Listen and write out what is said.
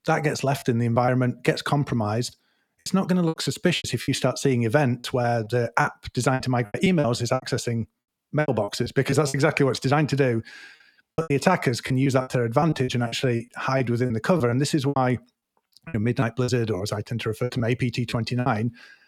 that gets left in the environment, gets compromised. It's not going to look suspicious if you start seeing events where the app designed to migrate emails is accessing mailboxes, because that's exactly what it's designed to do. But the attackers can use that to their advantage and actually hide within the cover. And this is why you know Midnight Blizzard or as I tend to refer to them, APT29